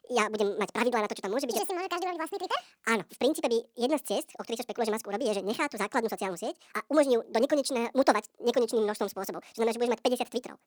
ja budem mať pravidlá na to, čo tam môže byť. Čiže si môže každý urobiť vlastný Twitter? Áno, v princípe by jedna z ciest, o ktorých sa špekuluje, že Musk urobí, je, že nechá tú základnú sociálnu sieť a umožní ju do mutovať nekonečným množstvom spôsobov. Čo znamená, že budeš mať 50 Twitterov,